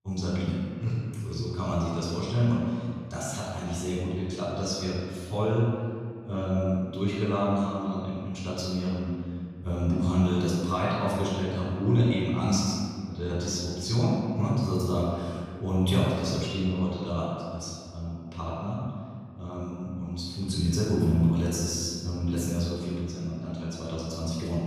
um Sabine. Mhm. Okay. So, so kann man sich das vorstellen. Und das hat eigentlich sehr gut geklappt, dass wir voll ähm, durchgeladen haben, dann im, im stationären ähm, Buchhandel das breit aufgestellt haben, ohne eben Angst der Disruption mhm. ja, sozusagen. Und ja, deshalb stehen wir heute da als, als ähm, Partner ähm, und funktioniert sehr gut. Wir haben auch letztes, im letzten Jahr sogar 4% Marktanteil 2020 gewonnen.